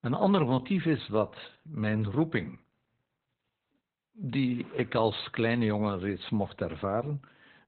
Een ander motief is dat mijn roeping. Die ik als kleine jongen reeds mocht ervaren,